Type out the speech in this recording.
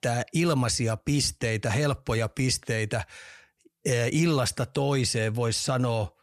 ilmaisia pisteitä, helppoja pisteitä – illasta toiseen voi sanoa